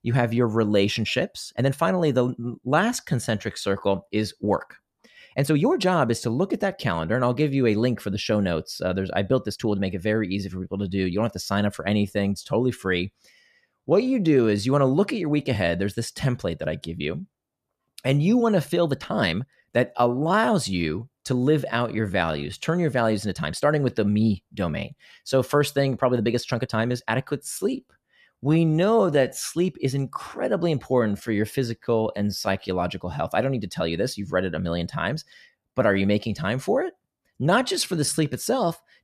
you have your relationships, and then finally the last concentric circle is work. And so, your job is to look at that calendar, and I'll give you a link for the show notes. Uh, there's, I built this tool to make it very easy for people to do. You don't have to sign up for anything, it's totally free. What you do is you want to look at your week ahead. There's this template that I give you, and you want to fill the time that allows you to live out your values, turn your values into time, starting with the me domain. So, first thing, probably the biggest chunk of time is adequate sleep we know that sleep is incredibly important for your physical and psychological health i don't need to tell you this you've read it a million times but are you making time for it not just for the sleep itself